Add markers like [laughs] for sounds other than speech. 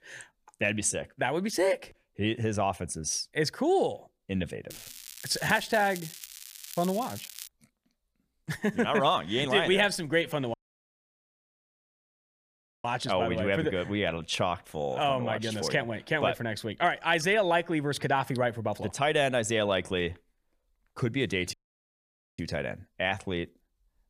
That'd be sick. That would be sick. He, his offense is it's cool. Innovative. It's a hashtag fun to watch. [laughs] You're not wrong you ain't Dude, lying we that. have some great fun to watch us, oh by we do way. have the... a good we had a chock full oh my goodness can't wait can't but, wait for next week all right isaiah likely versus kaddafi right for buffalo The tight end isaiah likely could be a day two tight end athlete